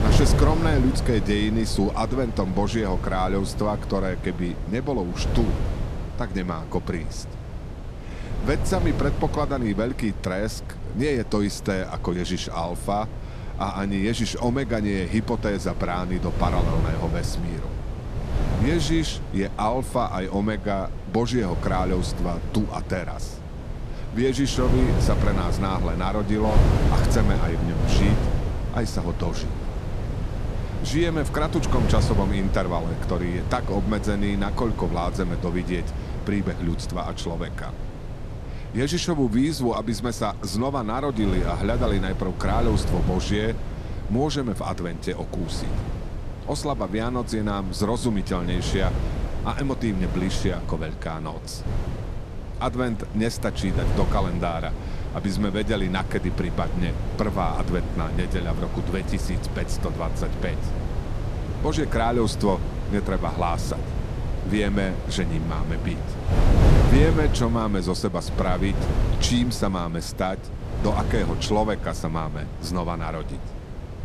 Naše skromné ľudské dejiny sú adventom Božieho kráľovstva, ktoré keby nebolo už tu, tak nemá ako prísť. Vedcami predpokladaný veľký tresk nie je to isté ako Ježiš Alfa a ani Ježiš Omega nie je hypotéza brány do paralelného vesmíru. Ježiš je alfa aj omega Božieho kráľovstva tu a teraz. V Ježišovi sa pre nás náhle narodilo a chceme aj v ňom žiť, aj sa ho dožiť. Žijeme v kratučkom časovom intervale, ktorý je tak obmedzený, nakoľko vládzeme dovidieť príbeh ľudstva a človeka. Ježišovú výzvu, aby sme sa znova narodili a hľadali najprv kráľovstvo Božie, môžeme v advente okúsiť. Oslava Vianoc je nám zrozumiteľnejšia a emotívne bližšia ako Veľká noc. Advent nestačí dať do kalendára, aby sme vedeli, na kedy prípadne prvá adventná nedeľa v roku 2525. Božie kráľovstvo netreba hlásať. Vieme, že ním máme byť. Vieme, čo máme zo seba spraviť, čím sa máme stať, do akého človeka sa máme znova narodiť.